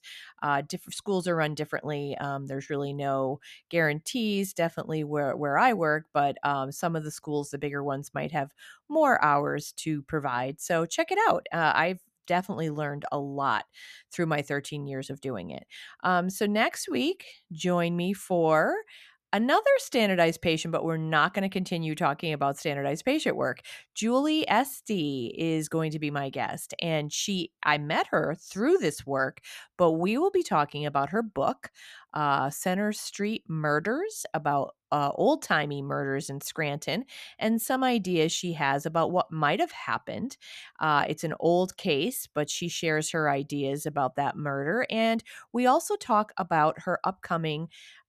uh, different schools are run differently. Um, there's really no guarantees, definitely where, where I work, but um, some of the schools, the bigger ones, might have more hours to provide. So check out uh, i've definitely learned a lot through my 13 years of doing it um, so next week join me for another standardized patient but we're not going to continue talking about standardized patient work julie sd is going to be my guest and she i met her through this work but we will be talking about her book uh, center street murders about uh, old timey murders in Scranton, and some ideas she has about what might have happened. Uh, it's an old case, but she shares her ideas about that murder. And we also talk about her upcoming